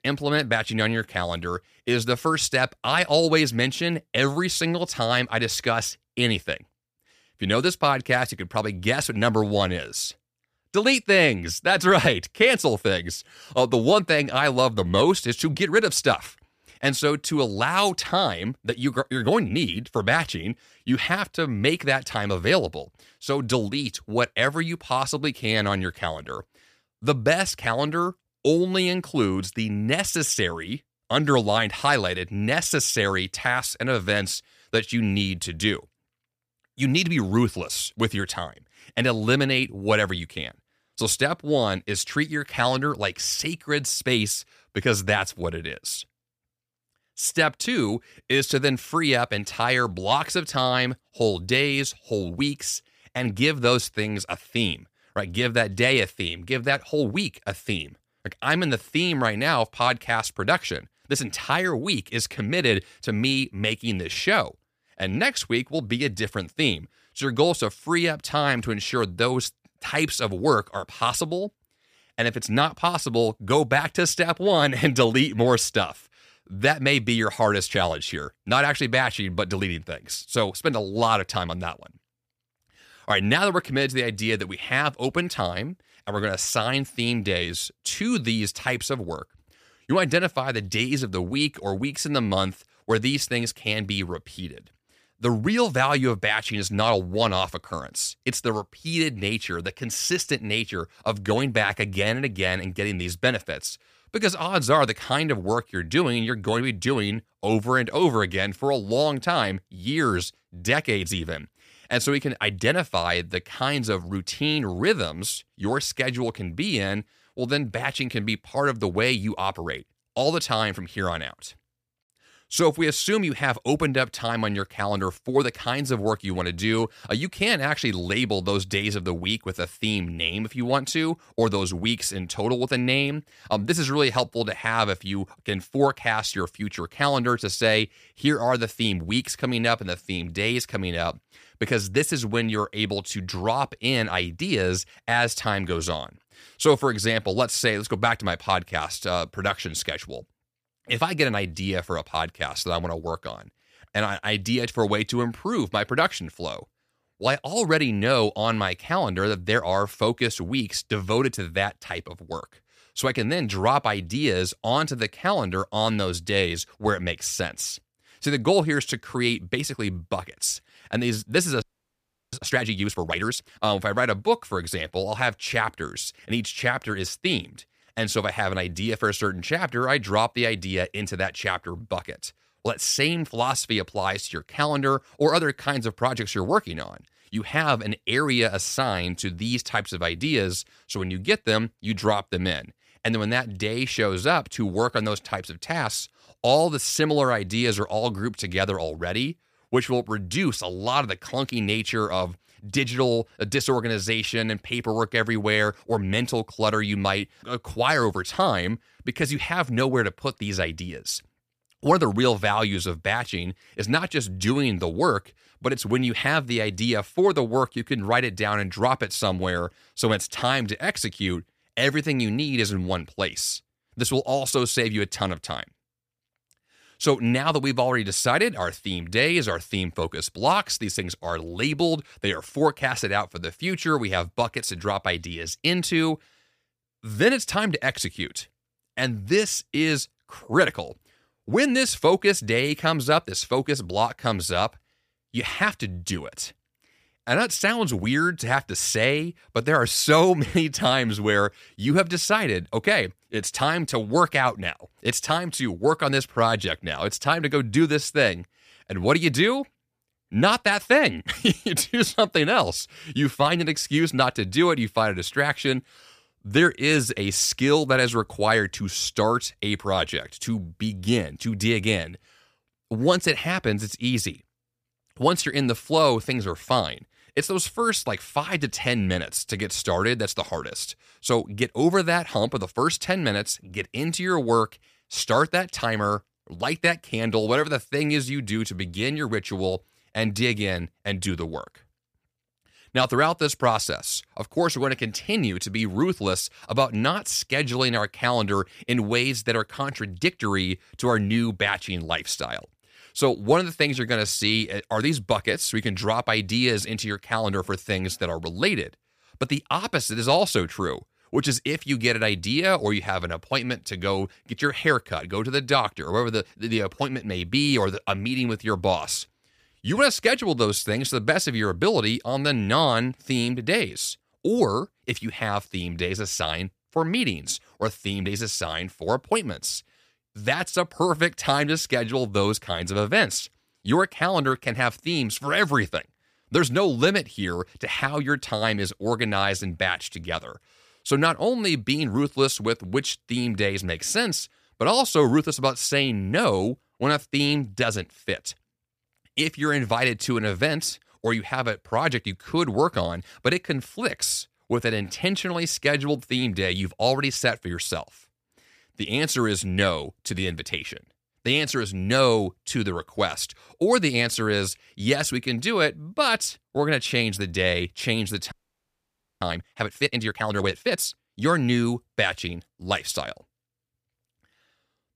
implement batching on your calendar is the first step I always mention every single time I discuss anything. If you know this podcast, you could probably guess what number one is. Delete things. That's right. Cancel things. Uh, the one thing I love the most is to get rid of stuff. And so, to allow time that you gr- you're going to need for batching, you have to make that time available. So, delete whatever you possibly can on your calendar. The best calendar only includes the necessary underlined, highlighted, necessary tasks and events that you need to do. You need to be ruthless with your time and eliminate whatever you can. So step 1 is treat your calendar like sacred space because that's what it is. Step 2 is to then free up entire blocks of time, whole days, whole weeks and give those things a theme. Right? Give that day a theme, give that whole week a theme. Like I'm in the theme right now of podcast production. This entire week is committed to me making this show and next week will be a different theme so your goal is to free up time to ensure those types of work are possible and if it's not possible go back to step one and delete more stuff that may be your hardest challenge here not actually batching but deleting things so spend a lot of time on that one all right now that we're committed to the idea that we have open time and we're going to assign theme days to these types of work you identify the days of the week or weeks in the month where these things can be repeated the real value of batching is not a one off occurrence. It's the repeated nature, the consistent nature of going back again and again and getting these benefits. Because odds are the kind of work you're doing, you're going to be doing over and over again for a long time years, decades, even. And so we can identify the kinds of routine rhythms your schedule can be in. Well, then batching can be part of the way you operate all the time from here on out. So, if we assume you have opened up time on your calendar for the kinds of work you want to do, uh, you can actually label those days of the week with a theme name if you want to, or those weeks in total with a name. Um, this is really helpful to have if you can forecast your future calendar to say, here are the theme weeks coming up and the theme days coming up, because this is when you're able to drop in ideas as time goes on. So, for example, let's say, let's go back to my podcast uh, production schedule. If I get an idea for a podcast that I want to work on, an idea for a way to improve my production flow, well, I already know on my calendar that there are focused weeks devoted to that type of work, so I can then drop ideas onto the calendar on those days where it makes sense. See, so the goal here is to create basically buckets, and these this is a strategy used for writers. Um, if I write a book, for example, I'll have chapters, and each chapter is themed. And so, if I have an idea for a certain chapter, I drop the idea into that chapter bucket. Well, that same philosophy applies to your calendar or other kinds of projects you're working on. You have an area assigned to these types of ideas. So, when you get them, you drop them in. And then, when that day shows up to work on those types of tasks, all the similar ideas are all grouped together already, which will reduce a lot of the clunky nature of. Digital disorganization and paperwork everywhere, or mental clutter you might acquire over time because you have nowhere to put these ideas. One of the real values of batching is not just doing the work, but it's when you have the idea for the work, you can write it down and drop it somewhere. So when it's time to execute, everything you need is in one place. This will also save you a ton of time. So now that we've already decided our theme day is our theme focus blocks, these things are labeled, they are forecasted out for the future. We have buckets to drop ideas into. Then it's time to execute. And this is critical. When this focus day comes up, this focus block comes up, you have to do it. And that sounds weird to have to say, but there are so many times where you have decided, okay, it's time to work out now. It's time to work on this project now. It's time to go do this thing. And what do you do? Not that thing. you do something else. You find an excuse not to do it, you find a distraction. There is a skill that is required to start a project, to begin, to dig in. Once it happens, it's easy. Once you're in the flow, things are fine. It's those first like five to 10 minutes to get started that's the hardest. So get over that hump of the first 10 minutes, get into your work, start that timer, light that candle, whatever the thing is you do to begin your ritual, and dig in and do the work. Now, throughout this process, of course, we're going to continue to be ruthless about not scheduling our calendar in ways that are contradictory to our new batching lifestyle. So one of the things you're going to see are these buckets so you can drop ideas into your calendar for things that are related. But the opposite is also true, which is if you get an idea or you have an appointment to go get your haircut, go to the doctor, or whatever the, the appointment may be, or the, a meeting with your boss, you want to schedule those things to the best of your ability on the non-themed days. Or if you have themed days assigned for meetings or themed days assigned for appointments. That's a perfect time to schedule those kinds of events. Your calendar can have themes for everything. There's no limit here to how your time is organized and batched together. So, not only being ruthless with which theme days make sense, but also ruthless about saying no when a theme doesn't fit. If you're invited to an event or you have a project you could work on, but it conflicts with an intentionally scheduled theme day you've already set for yourself. The answer is no to the invitation. The answer is no to the request, or the answer is yes, we can do it, but we're going to change the day, change the time, have it fit into your calendar the way it fits your new batching lifestyle.